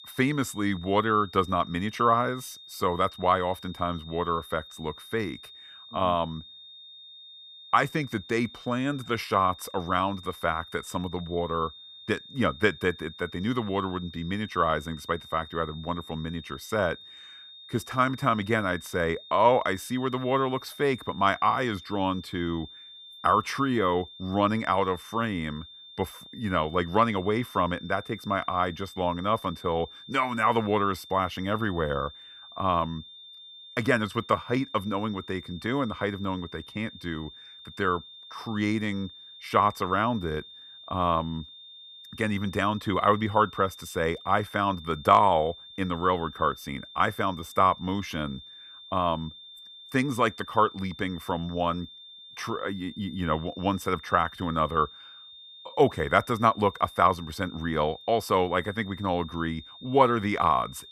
famously, water does not miniaturize, so that's why oftentimes water effects look fake. Um, I think that they planned the shots around the fact that some of the water that you know that that that they knew the water wouldn't be miniaturizing, despite the fact you had a wonderful miniature set. Because time and time again, I'd say, Oh, I see where the water looks fake, but my eye is drawn to. Our trio running out of frame, bef- you know, like running away from it. And that takes my eye just long enough until, no, now the water is splashing everywhere. Um, again, it's with the height of knowing what they can do and the height of knowing what they can't do that they're creating shots around it. Um, again, even down to, I would be hard pressed to say, I found the doll in the railroad cart scene. I found the stop motion. Um, things like the cart leaping from one. Tr- you, you know one set of track to another okay that does not look a thousand percent real also like i think we can all agree what are the odds